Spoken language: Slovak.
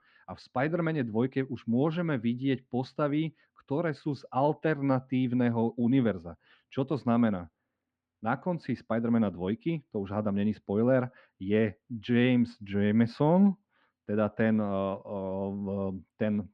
a v Spider-Mane 2 už môžeme vidieť postavy, ktoré sú z alternatívneho univerza. Čo to znamená? Na konci Spider-Mana 2, to už hádam, není spoiler, je James Jameson, teda ten, ten,